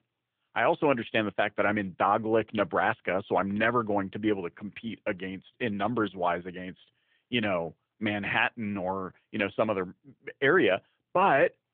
I also understand the fact that I'm in Dog Nebraska, so I'm never going to be able to compete against in numbers wise against, you know, Manhattan or, you know, some other area, but